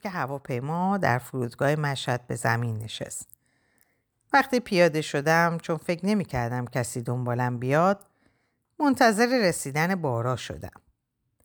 که هواپیما در فرودگاه مشهد به زمین نشست. وقتی پیاده شدم چون فکر نمی کردم کسی دنبالم بیاد منتظر رسیدن بارا شدم.